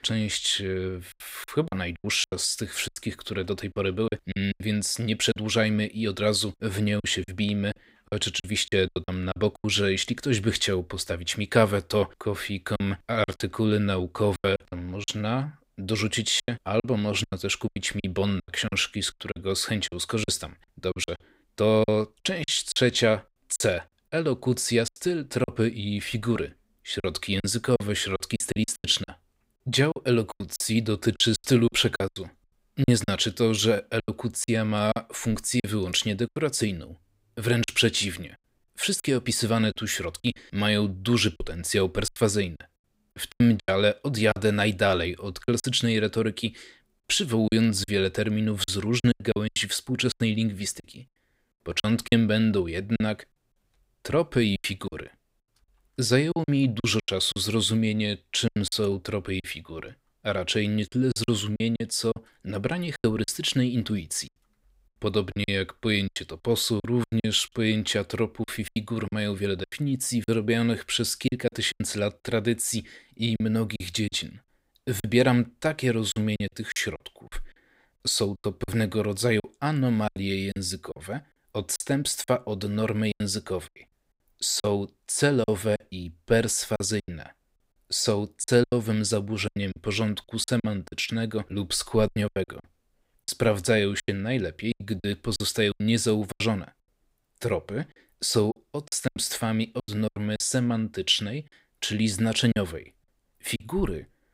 Część w Chyba najdłuższa z tych wszystkich, które do tej pory były, mm, więc nie przedłużajmy i od razu w nią się wbijmy. Oczywiście dodam na boku, że jeśli ktoś by chciał postawić mi kawę, to CoffeeCom, artykuły naukowe tam można dorzucić się, albo można też kupić mi bon na książki, z którego z chęcią skorzystam. Dobrze, to część trzecia C. Elokucja, styl, tropy i figury. Środki językowe, środki stylistyczne. Dział elokucji dotyczy stylu przekazu. Nie znaczy to, że elokucja ma funkcję wyłącznie dekoracyjną. Wręcz przeciwnie, wszystkie opisywane tu środki mają duży potencjał perswazyjny. W tym dziale odjadę najdalej od klasycznej retoryki, przywołując wiele terminów z różnych gałęzi współczesnej lingwistyki. Początkiem będą jednak tropy i figury. Zajęło mi dużo czasu zrozumienie, czym są tropy i figury, a raczej nie tyle zrozumienie, co nabranie heurystycznej intuicji. Podobnie jak pojęcie toposu, również pojęcia tropów i figur mają wiele definicji wyrobionych przez kilka tysięcy lat tradycji i mnogich dziedzin. Wybieram takie rozumienie tych środków. Są to pewnego rodzaju anomalie językowe, odstępstwa od normy językowej. Są celowe i perswazyjne. Są celowym zaburzeniem porządku semantycznego lub składniowego. Sprawdzają się najlepiej, gdy pozostają niezauważone. Tropy są odstępstwami od normy semantycznej, czyli znaczeniowej. Figury